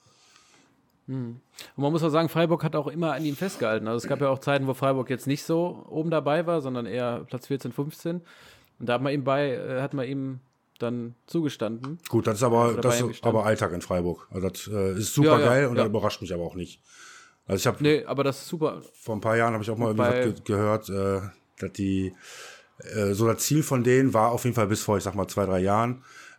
Und man muss auch sagen, Freiburg hat auch immer an ihm festgehalten. Also es gab ja auch Zeiten, wo Freiburg jetzt nicht so oben dabei war, sondern eher Platz 14, 15. Und da hat man eben... bei, hat man ihm dann zugestanden. Gut, das ist aber, also das ist aber Alltag in Freiburg. also Das äh, ist super ja, ja, geil ja. und ja. das überrascht mich aber auch nicht. also ich hab, Nee, aber das ist super. Vor ein paar Jahren habe ich auch mal Wobei, ge- gehört, äh, dass die, äh, so das Ziel von denen war auf jeden Fall bis vor, ich sag mal, zwei, drei Jahren,